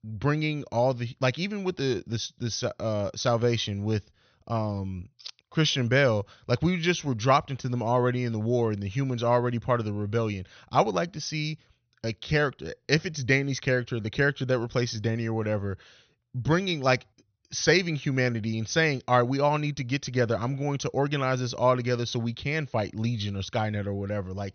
bringing all the like even with the this uh, salvation with um, Christian Bale like we just were dropped into them already in the war and the humans already part of the rebellion. I would like to see A character, if it's Danny's character, the character that replaces Danny or whatever, bringing like saving humanity and saying all right we all need to get together i'm going to organize this all together so we can fight legion or skynet or whatever